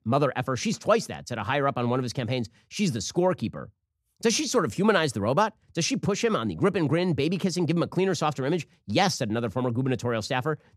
mother effer she's twice that said a higher-up on one of his campaigns she's the scorekeeper does she sort of humanize the robot? Does she push him on the grip and grin, baby kissing, give him a cleaner, softer image? Yes, said another former gubernatorial staffer.